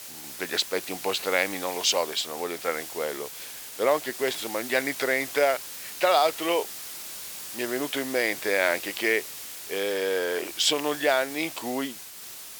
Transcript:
degli aspetti un po' estremi, non lo so adesso, non voglio entrare in quello, però anche questo, insomma, negli anni 30, tra l'altro mi è venuto in mente anche che eh, sono gli anni in cui